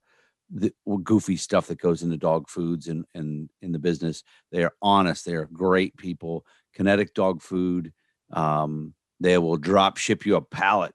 goofy stuff that goes into dog foods and and in the business. They are honest. They are great people. Kinetic Dog Food. Um, they will drop ship you a pallet